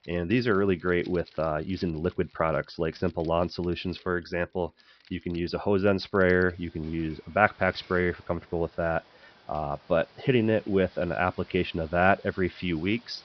And these are really great with uh, using liquid products like simple lawn solutions, for example. You can use a hose end sprayer. You can use a backpack sprayer if you're comfortable with that. Uh, but hitting it with an application of that every few weeks,